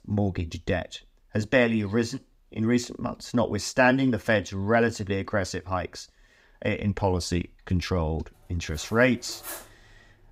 mortgage debt has barely risen. In recent months, notwithstanding the Fed's relatively aggressive hikes in policy controlled interest rates.